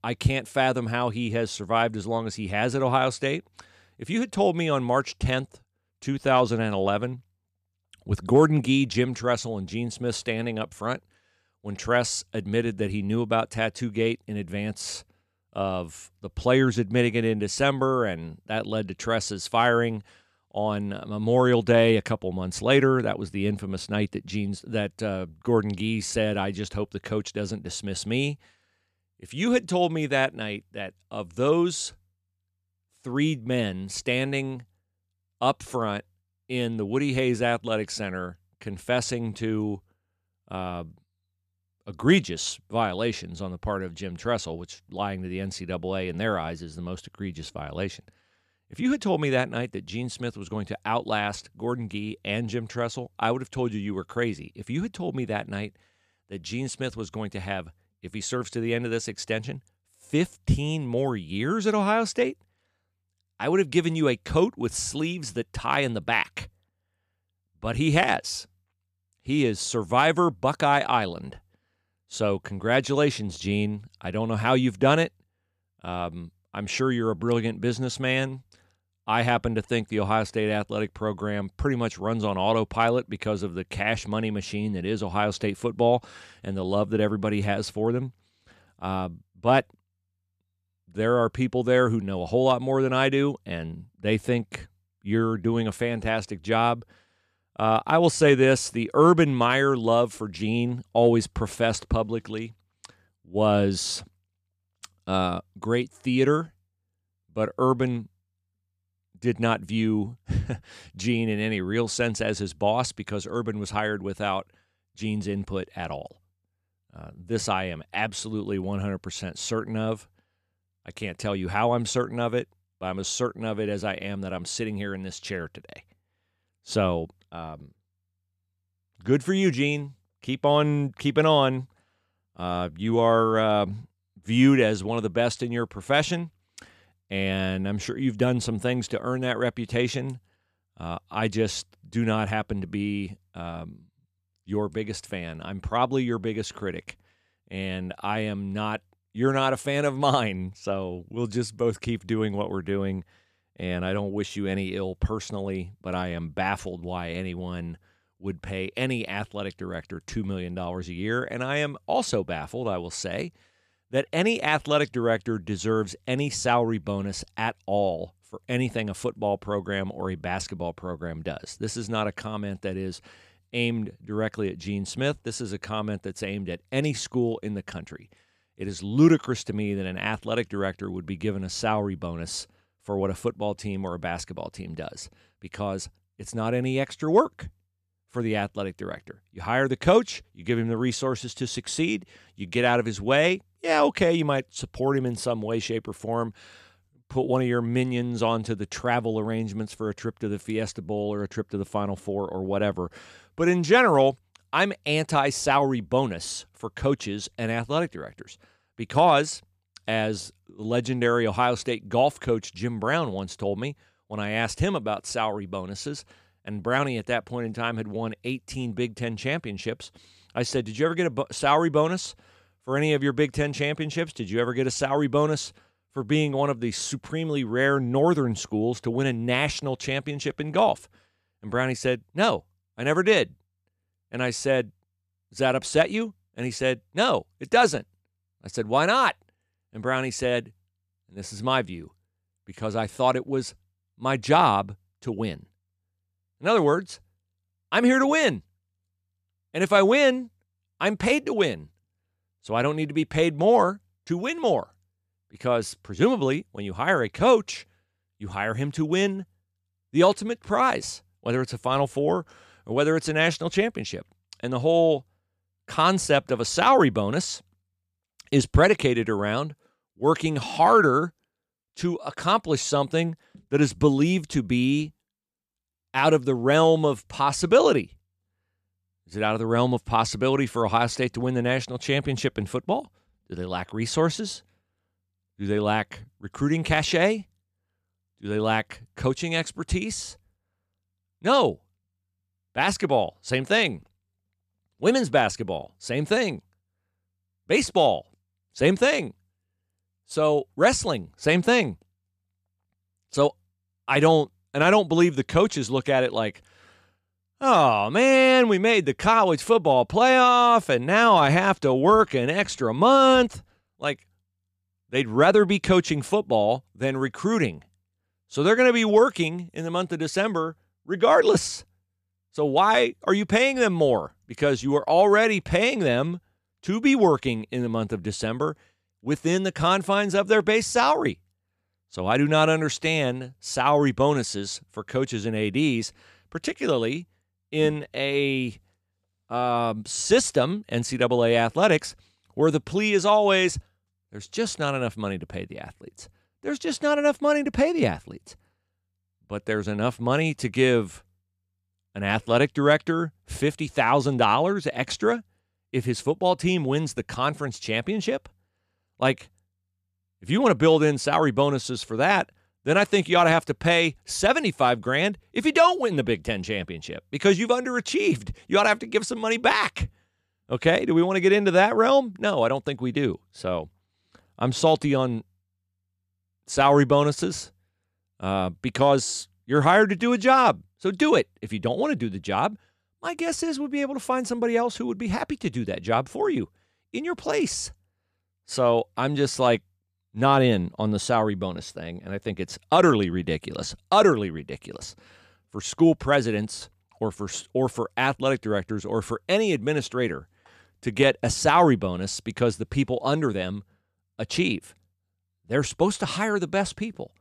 I can't fathom how he has survived as long as he has at Ohio State. If you had told me on March 10th, 2011, with Gordon Gee, Jim Tressel, and Gene Smith standing up front, when Tress admitted that he knew about Tattoo Gate in advance of the players admitting it in December, and that led to Tress's firing on Memorial Day a couple months later, that was the infamous night that, Gene's, that uh, Gordon Gee said, I just hope the coach doesn't dismiss me. If you had told me that night that of those 3 men standing up front in the Woody Hayes Athletic Center confessing to uh, egregious violations on the part of Jim Tressel which lying to the NCAA in their eyes is the most egregious violation if you had told me that night that Gene Smith was going to outlast Gordon Gee and Jim Tressel I would have told you you were crazy if you had told me that night that Gene Smith was going to have if he serves to the end of this extension, 15 more years at Ohio State? I would have given you a coat with sleeves that tie in the back. But he has. He is Survivor Buckeye Island. So, congratulations, Gene. I don't know how you've done it, um, I'm sure you're a brilliant businessman i happen to think the ohio state athletic program pretty much runs on autopilot because of the cash money machine that is ohio state football and the love that everybody has for them uh, but there are people there who know a whole lot more than i do and they think you're doing a fantastic job uh, i will say this the urban meyer love for gene always professed publicly was uh, great theater but urban did not view Gene in any real sense as his boss because Urban was hired without Gene's input at all. Uh, this I am absolutely 100% certain of. I can't tell you how I'm certain of it, but I'm as certain of it as I am that I'm sitting here in this chair today. So um, good for you, Gene. Keep on keeping on. Uh, you are uh, viewed as one of the best in your profession. And I'm sure you've done some things to earn that reputation. Uh, I just do not happen to be um, your biggest fan. I'm probably your biggest critic. And I am not, you're not a fan of mine. So we'll just both keep doing what we're doing. And I don't wish you any ill personally, but I am baffled why anyone would pay any athletic director $2 million a year. And I am also baffled, I will say. That any athletic director deserves any salary bonus at all for anything a football program or a basketball program does. This is not a comment that is aimed directly at Gene Smith. This is a comment that's aimed at any school in the country. It is ludicrous to me that an athletic director would be given a salary bonus for what a football team or a basketball team does because it's not any extra work for the athletic director. You hire the coach, you give him the resources to succeed, you get out of his way. Yeah, okay, you might support him in some way, shape, or form. Put one of your minions onto the travel arrangements for a trip to the Fiesta Bowl or a trip to the Final Four or whatever. But in general, I'm anti salary bonus for coaches and athletic directors because, as legendary Ohio State golf coach Jim Brown once told me, when I asked him about salary bonuses, and Brownie at that point in time had won 18 Big Ten championships, I said, Did you ever get a salary bonus? For any of your Big 10 championships, did you ever get a salary bonus for being one of the supremely rare northern schools to win a national championship in golf? And Brownie said, "No, I never did." And I said, "Does that upset you?" And he said, "No, it doesn't." I said, "Why not?" And Brownie said, "And this is my view, because I thought it was my job to win." In other words, "I'm here to win." And if I win, I'm paid to win. So, I don't need to be paid more to win more because, presumably, when you hire a coach, you hire him to win the ultimate prize, whether it's a Final Four or whether it's a national championship. And the whole concept of a salary bonus is predicated around working harder to accomplish something that is believed to be out of the realm of possibility. Is it out of the realm of possibility for Ohio State to win the national championship in football? Do they lack resources? Do they lack recruiting cachet? Do they lack coaching expertise? No. Basketball, same thing. Women's basketball, same thing. Baseball, same thing. So wrestling, same thing. So I don't and I don't believe the coaches look at it like Oh man, we made the college football playoff and now I have to work an extra month. Like they'd rather be coaching football than recruiting. So they're going to be working in the month of December regardless. So why are you paying them more? Because you are already paying them to be working in the month of December within the confines of their base salary. So I do not understand salary bonuses for coaches and ADs, particularly. In a uh, system, NCAA athletics, where the plea is always, there's just not enough money to pay the athletes. There's just not enough money to pay the athletes. But there's enough money to give an athletic director $50,000 extra if his football team wins the conference championship. Like, if you want to build in salary bonuses for that, then i think you ought to have to pay 75 grand if you don't win the big ten championship because you've underachieved you ought to have to give some money back okay do we want to get into that realm no i don't think we do so i'm salty on salary bonuses uh, because you're hired to do a job so do it if you don't want to do the job my guess is we'll be able to find somebody else who would be happy to do that job for you in your place so i'm just like not in on the salary bonus thing and i think it's utterly ridiculous utterly ridiculous for school presidents or for or for athletic directors or for any administrator to get a salary bonus because the people under them achieve they're supposed to hire the best people